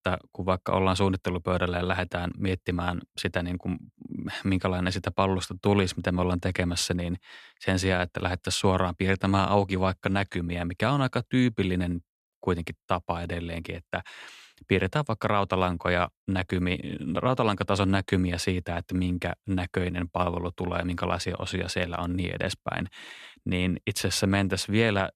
kun vaikka ollaan suunnittelupöydällä ja lähdetään miettimään sitä, niin kuin, minkälainen sitä pallosta tulisi, mitä me ollaan tekemässä, niin sen sijaan, että lähdettäisiin suoraan piirtämään auki vaikka näkymiä, mikä on aika tyypillinen kuitenkin tapa edelleenkin, että piirretään vaikka rautalankoja, näkymi, rautalankatason näkymiä siitä, että minkä näköinen palvelu tulee, minkälaisia osia siellä on niin edespäin, niin itse asiassa mentäisiin vielä